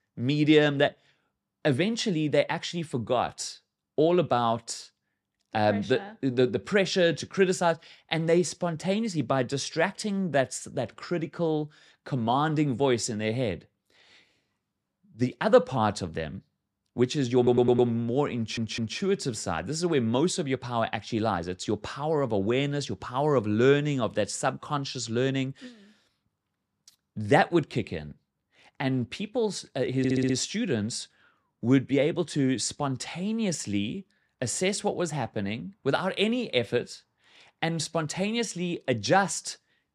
medium that eventually they actually forgot all about the pressure, uh, the, the, the pressure to criticize, and they spontaneously, by distracting that that critical commanding voice in their head, the other part of them, which is your more intuitive side? This is where most of your power actually lies. It's your power of awareness, your power of learning, of that subconscious learning mm. that would kick in, and people, uh, his students, would be able to spontaneously assess what was happening without any effort, and spontaneously adjust